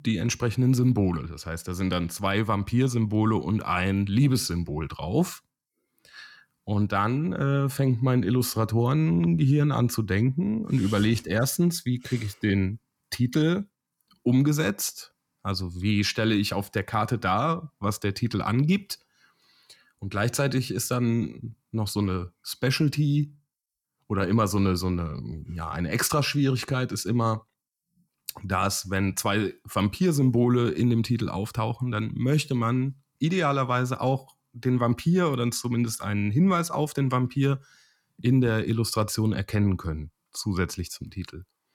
die entsprechenden Symbole. Das heißt, da sind dann zwei Vampir-Symbole und ein Liebessymbol drauf. Und dann äh, fängt mein Illustratorengehirn an zu denken und überlegt erstens, wie kriege ich den Titel umgesetzt? Also, wie stelle ich auf der Karte dar, was der Titel angibt? Und gleichzeitig ist dann noch so eine Specialty oder immer so eine, so eine ja, eine extra Schwierigkeit ist immer, dass wenn zwei Vampir-Symbole in dem Titel auftauchen, dann möchte man idealerweise auch den Vampir oder zumindest einen Hinweis auf den Vampir in der Illustration erkennen können, zusätzlich zum Titel.